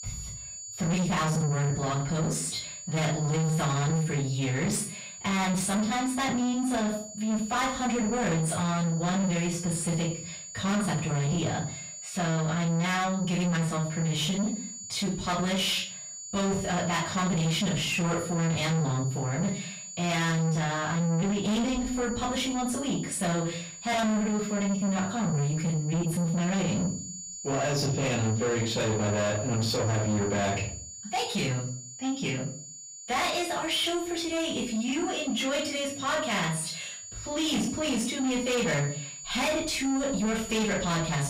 3000 word blog post that lives on for years and sometimes that means a you know, 500 words on one very specific concept or idea so i'm now giving myself permission to publish both uh, that combination of short form and long form. And uh, I'm really aiming for publishing once a week. So head on over to affordanything.com where you can read some of my writing. Well, as a fan, I'm very excited by that. And I'm so happy you're back. Thank you. Thank you. That is our show for today. If you enjoyed today's podcast, please, please do me a favor. Head to your favorite